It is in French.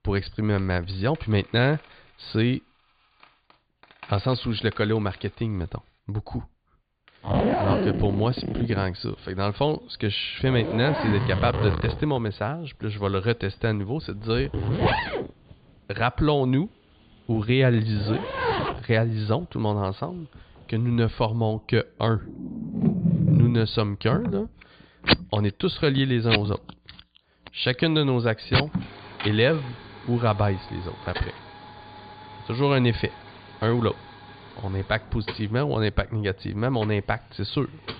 pour exprimer ma vision. Puis maintenant, c'est dans le sens où je le collais au marketing, mettons. Beaucoup. Alors que pour moi, c'est plus grand que ça. Fait que dans le fond, ce que je fais maintenant, c'est d'être capable de tester mon message. Puis là, je vais le retester à nouveau, c'est de dire Rappelons-nous ou réaliser, réalisons tout le monde ensemble que nous ne formons que un. nous ne sommes qu'un, là. on est tous reliés les uns aux autres. Chacune de nos actions élève ou rabaisse les autres après. Il y a toujours un effet, un ou l'autre. On impacte positivement ou on impacte négativement, mais on impacte, c'est sûr.